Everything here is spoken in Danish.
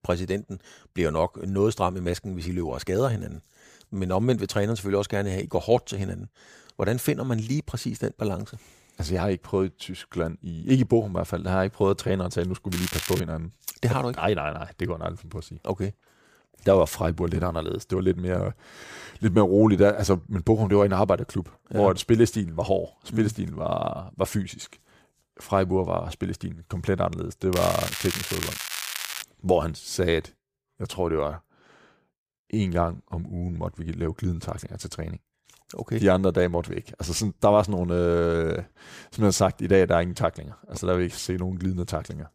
præsidenten, bliver nok noget stram i masken, hvis I løber og skader hinanden. Men omvendt vil træneren selvfølgelig også gerne have, at I går hårdt til hinanden. Hvordan finder man lige præcis den balance? Altså jeg har ikke prøvet i Tyskland, i, ikke i Bochum i hvert fald, jeg har ikke prøvet at træne og sige, nu skulle vi lige passe på hinanden. Det har du ikke? Og, nej, nej, nej, det går nok aldrig på at sige. Okay. Der var Freiburg lidt anderledes. Det var lidt mere, lidt mere roligt. Der. Altså, men Bochum, det var en arbejderklub, ja. hvor spillestilen var hård. Spillestilen var, var fysisk. Freiburg var spillestilen komplet anderledes. Det var teknisk fodbold. Hvor han sagde, at jeg tror, det var en gang om ugen, måtte vi lave taklinger til træning. Okay. De andre dage måtte vi ikke. Altså, der var sådan nogle, øh, som jeg har sagt, i dag der er ingen taklinger. Altså, der vil vi ikke se nogen glidende taklinger.